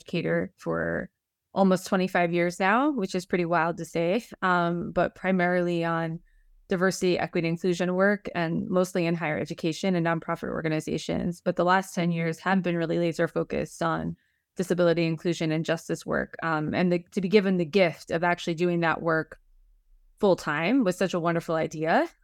for Almost 25 years now, which is pretty wild to say, um, but primarily on diversity, equity, and inclusion work, and mostly in higher education and nonprofit organizations. But the last 10 years have been really laser focused on disability inclusion and justice work. Um, and the, to be given the gift of actually doing that work full time was such a wonderful idea.